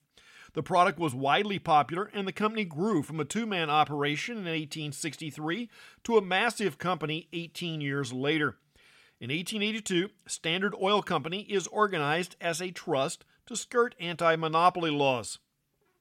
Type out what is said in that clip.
The product was widely popular and the company grew from a two man operation in 1863 to a massive company 18 years later. In 1882, Standard Oil Company is organized as a trust to skirt anti monopoly laws.